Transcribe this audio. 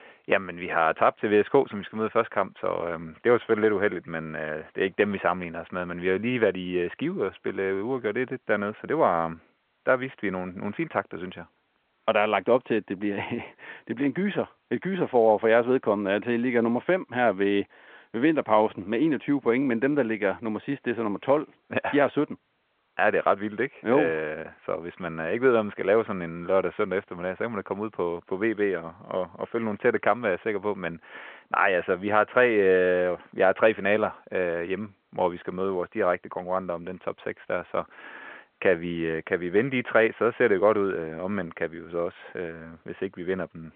Jamen, vi har tabt til VSK, som vi skal møde i første kamp, så øhm, det var selvfølgelig lidt uheldigt, men øh, det er ikke dem, vi sammenligner os med. Men vi har lige været i øh, Skive og spillet uger øh, Urek, og det er det så dernede, så det var, øh, der viste vi nogle, nogle fine takter, synes jeg. Og der er lagt op til, at det bliver, det bliver en gyser, et gyser for jeres vedkommende. Jeg I ligger nummer 5 her ved, ved vinterpausen med 21 point, men dem, der ligger nummer sidst, det er så nummer 12. jeg ja. har 17. Ja, det er ret vildt, ikke? Æ, så hvis man ikke ved, hvad man skal lave sådan en lørdag, søndag eftermiddag, så kan man da komme ud på, på VB og, og, og, og følge nogle tætte kampe, er jeg sikker på. Men nej, altså, vi har tre, øh, vi har tre finaler øh, hjemme, hvor vi skal møde vores direkte konkurrenter om den top 6 der, så kan vi, kan vi vinde de tre, så ser det godt ud. Omvendt øh, kan vi jo så også, øh, hvis ikke vi vinder dem,